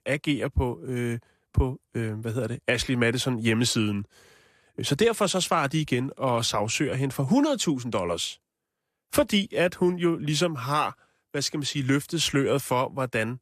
agerer på, øh, på øh, hvad hedder det, Ashley Madison hjemmesiden. Så derfor så svarer de igen og sagsøger hende for 100.000 dollars, fordi at hun jo ligesom har hvad skal man sige, løftet sløret for, hvordan